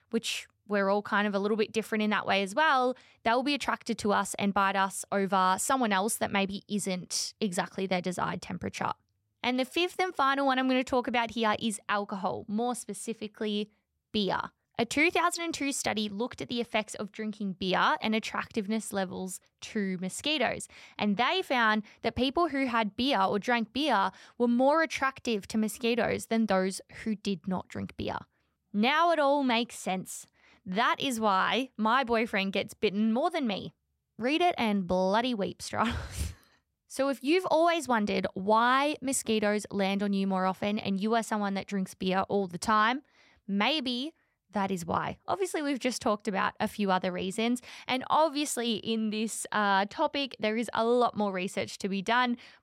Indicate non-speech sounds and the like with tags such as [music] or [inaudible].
which. We're all kind of a little bit different in that way as well. They'll be attracted to us and bite us over someone else that maybe isn't exactly their desired temperature. And the fifth and final one I'm going to talk about here is alcohol, more specifically, beer. A 2002 study looked at the effects of drinking beer and attractiveness levels to mosquitoes. And they found that people who had beer or drank beer were more attractive to mosquitoes than those who did not drink beer. Now it all makes sense. That is why my boyfriend gets bitten more than me. Read it and bloody weep, Strah. [laughs] so, if you've always wondered why mosquitoes land on you more often and you are someone that drinks beer all the time, maybe that is why. Obviously, we've just talked about a few other reasons. And obviously, in this uh, topic, there is a lot more research to be done,